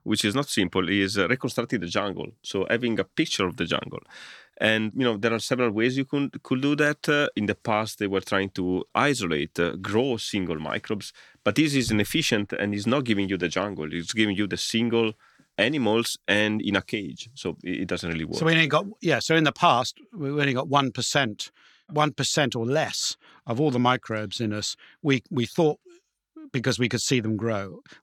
which is not simple, it is reconstructing the jungle. So having a picture of the jungle. And you know there are several ways you could could do that. Uh, in the past, they were trying to isolate, uh, grow single microbes. But this is inefficient, and it's not giving you the jungle. It's giving you the single animals and in a cage, so it doesn't really work. So we only got yeah. So in the past, we only got one percent, one percent or less of all the microbes in us. We we thought. Because we could see them grow,